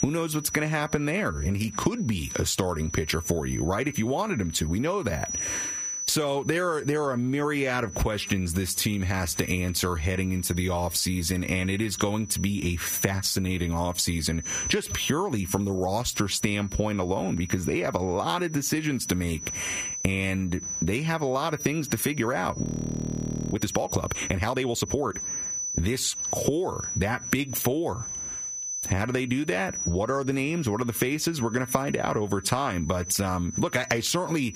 who knows what's going to happen there and he could be a starting pitcher for you right if you wanted him to we know that so there are there are a myriad of questions this team has to answer heading into the offseason and it is going to be a fascinating offseason just purely from the roster standpoint alone because they have a lot of decisions to make and they have a lot of things to figure out with this ball club and how they will support this core that big four how do they do that? What are the names? What are the faces? We're going to find out over time. But um, look, I, I certainly